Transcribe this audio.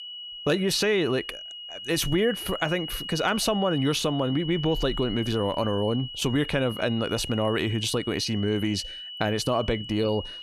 like you say, like. It's weird, for I think, because f- I'm someone and you're someone. We, we both like going to movies on our own, so we're kind of in like this minority who just like going to see movies, and it's not a big deal.